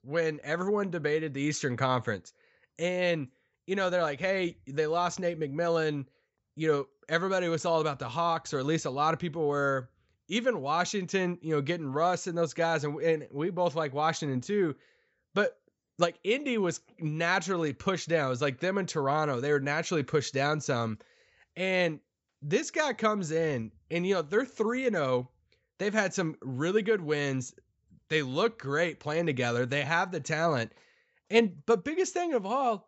when everyone debated the eastern conference and you know they're like hey they lost nate mcmillan you know, everybody was all about the Hawks, or at least a lot of people were. Even Washington, you know, getting Russ and those guys, and we both like Washington too. But like Indy was naturally pushed down. It was like them in Toronto; they were naturally pushed down some. And this guy comes in, and you know they're three and zero. They've had some really good wins. They look great playing together. They have the talent, and but biggest thing of all.